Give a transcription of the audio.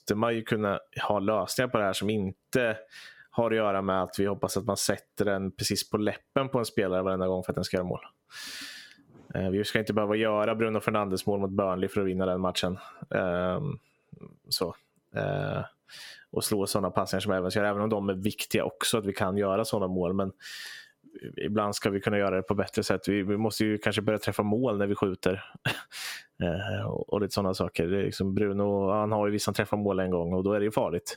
man ju kunna ha lösningar på det här som inte har att göra med att vi hoppas att man sätter den precis på läppen på en spelare varenda gång för att den ska göra mål. Uh, vi ska inte behöva göra Bruno Fernandes mål mot Burnley för att vinna den matchen. Uh, så so. uh och slå sådana passningar som även så även om de är viktiga också, att vi kan göra sådana mål. Men ibland ska vi kunna göra det på bättre sätt. Vi måste ju kanske börja träffa mål när vi skjuter. Och lite sådana saker. Det är liksom Bruno han har ju vissa träffar mål en gång och då är det ju farligt.